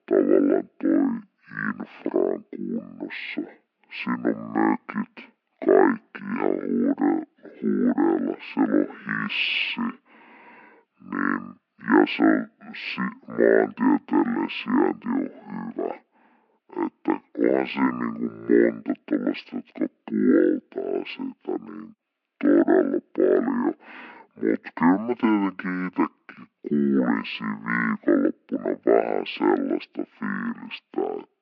tavallaan toi infra kunnossa. Siinä on mökit kaikki ihan huudella, siellä on hissi, niin, ja se maantieteellinen sijainti on hyvä. Että onhan siinä niin kuin monta tuollaista, jotka puoltaa sitä, niin Todella paljon, mutta kyllä mä tietenkin itsekin kuulin siinä viikonloppuna vähän sellaista fiilistä,